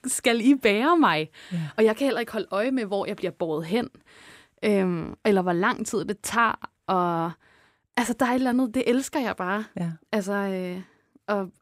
skal I bære mig. Yeah. Og jeg kan heller ikke holde øje med, hvor jeg bliver båret hen. Æm, eller hvor lang tid det tager. Og altså, der er et eller andet. det elsker jeg bare. Yeah. altså øh... og,